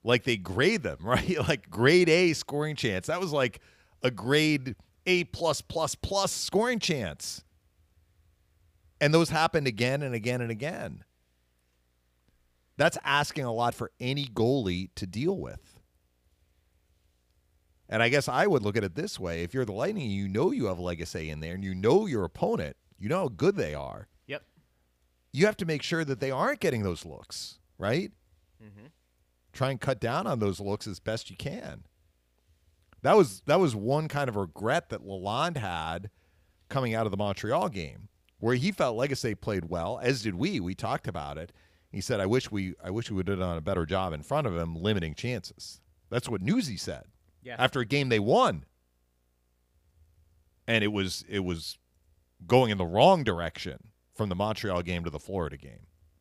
like they grade them right like grade a scoring chance that was like a grade a plus plus plus scoring chance and those happened again and again and again that's asking a lot for any goalie to deal with and I guess I would look at it this way: If you're the Lightning, you know you have a Legacy in there, and you know your opponent. You know how good they are. Yep. You have to make sure that they aren't getting those looks, right? Mm-hmm. Try and cut down on those looks as best you can. That was, that was one kind of regret that Lalonde had coming out of the Montreal game, where he felt Legacy played well, as did we. We talked about it. He said, "I wish we, I wish we would have done a better job in front of him, limiting chances." That's what Newsy said. Yeah. after a game they won and it was it was going in the wrong direction from the montreal game to the florida game